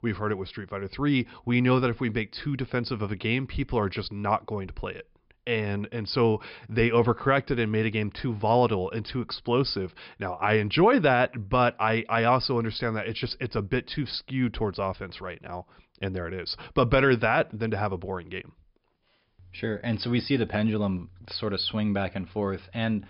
we've heard it with street fighter 3 we know that if we make too defensive of a game people are just not going to play it and and so they overcorrected and made a game too volatile and too explosive. Now, I enjoy that, but I, I also understand that it's just it's a bit too skewed towards offense right now, and there it is. But better that than to have a boring game. Sure. And so we see the pendulum sort of swing back and forth. and,